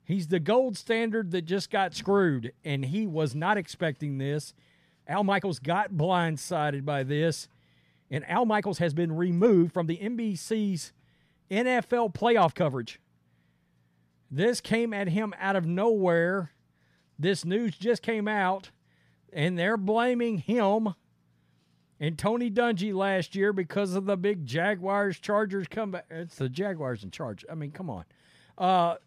He's the gold standard that just got screwed, and he was not expecting this. Al Michaels got blindsided by this, and Al Michaels has been removed from the NBC's NFL playoff coverage. This came at him out of nowhere. This news just came out, and they're blaming him and Tony Dungy last year because of the big Jaguars, Chargers comeback. It's the Jaguars in charge. I mean, come on. Uh,